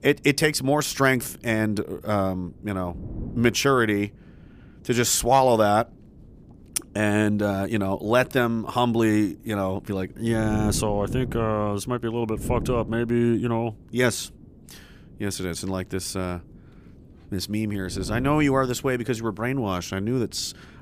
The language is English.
It it takes more strength and um, you know, maturity to just swallow that and uh, you know let them humbly you know be like yeah so i think uh, this might be a little bit fucked up maybe you know yes yes it is and like this uh, this meme here says i know you are this way because you were brainwashed i knew that's